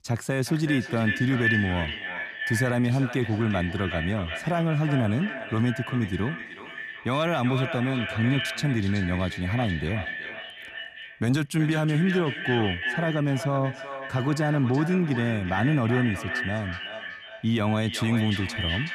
작사의 소질이 있던 드류 베리모어. 두 사람이 함께 곡을 만들어가며 사랑을 확인하는 로맨틱 코미디로 영화를 안 보셨다면 강력 추천드리는 영화 중에 하나인데요. 면접 준비하며 힘들었고 살아가면서 가고자 하는 모든 길에 많은 어려움이 있었지만 이 영화의 주인공들처럼